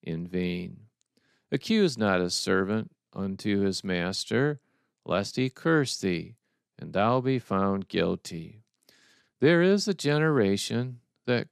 in vain. Accuse not a servant unto his master, lest he curse thee and thou be found guilty. There is a generation that